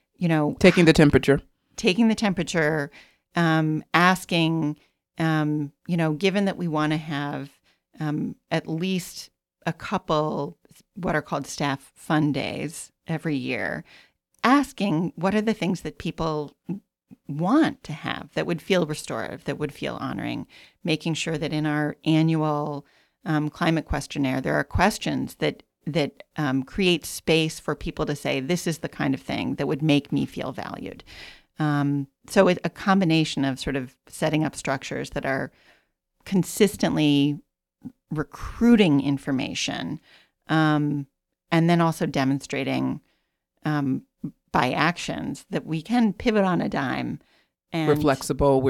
you know, taking the temperature, taking the temperature, um, asking, um, you know, given that we want to have um, at least a couple what are called staff fun days every year, asking what are the things that people. Want to have that would feel restorative, that would feel honoring, making sure that in our annual um, climate questionnaire, there are questions that that um, create space for people to say, This is the kind of thing that would make me feel valued. Um, so, it, a combination of sort of setting up structures that are consistently recruiting information um, and then also demonstrating. Um, by actions that we can pivot on a dime and we're flexible